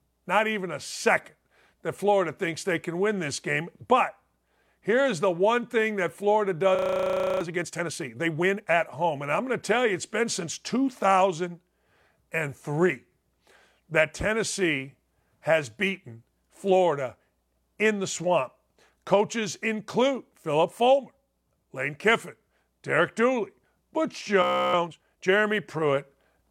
not even a second that florida thinks they can win this game but here is the one thing that Florida does against Tennessee they win at home. And I'm going to tell you, it's been since 2003 that Tennessee has beaten Florida in the swamp. Coaches include Philip Fulmer, Lane Kiffin, Derek Dooley, Butch Jones, Jeremy Pruitt,